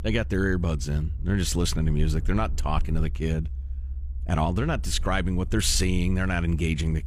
They got their earbuds in. They're just listening to music. They're not talking to the kid at all. They're not describing what they're seeing. They're not engaging the